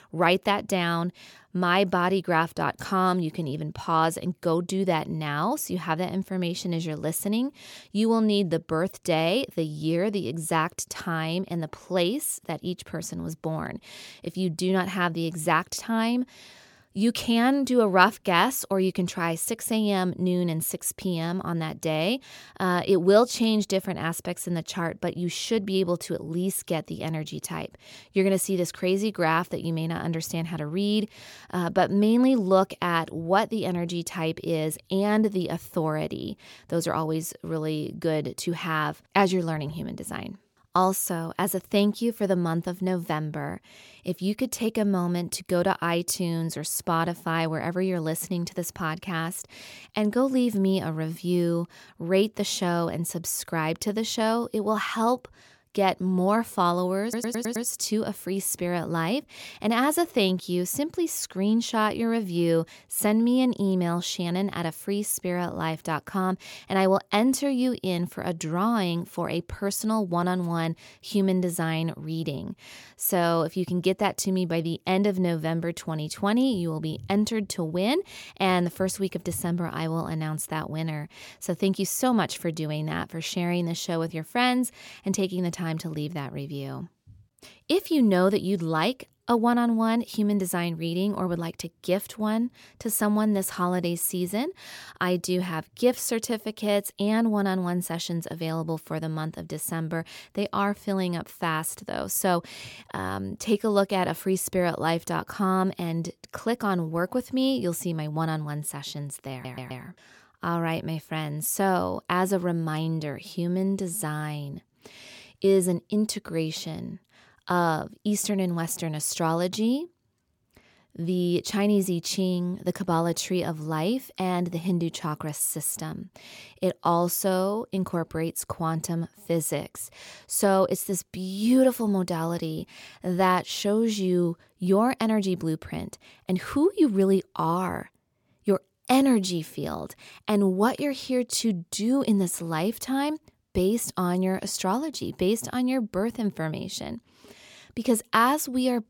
write that down. Mybodygraph.com. You can even pause and go do that now. So, you have that information as you're listening. You will need the birthday, the year, the exact time, and the place that each person was born. If you do not have the exact time, you can do a rough guess, or you can try 6 a.m., noon, and 6 p.m. on that day. Uh, it will change different aspects in the chart, but you should be able to at least get the energy type. You're going to see this crazy graph that you may not understand how to read, uh, but mainly look at what the energy type is and the authority. Those are always really good to have as you're learning human design. Also, as a thank you for the month of November, if you could take a moment to go to iTunes or Spotify, wherever you're listening to this podcast, and go leave me a review, rate the show, and subscribe to the show, it will help get more followers to a free spirit life and as a thank you simply screenshot your review send me an email shannon at a freespiritlife.com and i will enter you in for a drawing for a personal one-on-one human design reading so if you can get that to me by the end of november 2020 you will be entered to win and the first week of december i will announce that winner so thank you so much for doing that for sharing the show with your friends and taking the time to leave that review if you know that you'd like a one-on-one human design reading or would like to gift one to someone this holiday season i do have gift certificates and one-on-one sessions available for the month of december they are filling up fast though so um, take a look at a freespiritlife.com and click on work with me you'll see my one-on-one sessions there all right my friends so as a reminder human design is an integration of Eastern and Western astrology, the Chinese I Ching, the Kabbalah tree of life, and the Hindu chakra system. It also incorporates quantum physics. So it's this beautiful modality that shows you your energy blueprint and who you really are, your energy field, and what you're here to do in this lifetime. Based on your astrology, based on your birth information. Because as we are